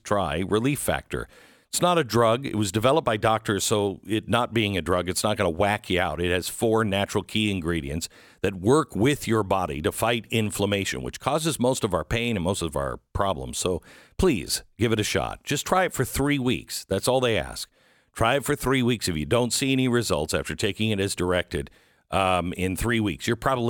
try Relief Factor. It's not a drug. It was developed by doctors, so it not being a drug, it's not going to whack you out. It has four natural key ingredients that work with your body to fight inflammation, which causes most of our pain and most of our problems. So please give it a shot. Just try it for three weeks. That's all they ask. Try it for three weeks. If you don't see any results after taking it as directed, um, in three weeks you're